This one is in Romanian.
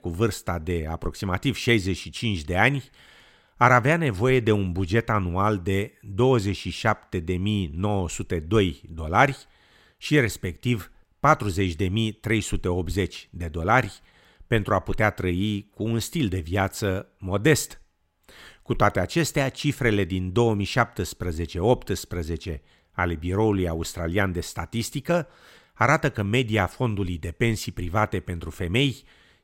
cu vârsta de aproximativ 65 de ani ar avea nevoie de un buget anual de 27.902 dolari și respectiv 40.380 de dolari pentru a putea trăi cu un stil de viață modest. Cu toate acestea, cifrele din 2017 18 ale Biroului Australian de Statistică arată că media fondului de pensii private pentru femei